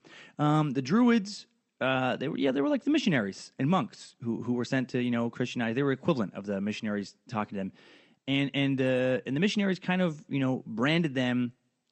um, the druids uh, they were yeah, they were like the missionaries and monks who, who were sent to you know Christianize. They were equivalent of the missionaries talking to them, and and uh, and the missionaries kind of you know branded them